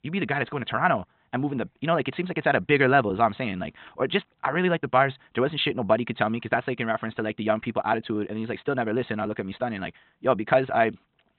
you'd be the guy that's going to Toronto. And moving the, you know, like it seems like it's at a bigger level, is all I'm saying. Like, or just, I really like the bars. There wasn't shit nobody could tell me because that's like in reference to like the young people attitude. And then he's like, still never listen or look at me stunning. Like, yo, because I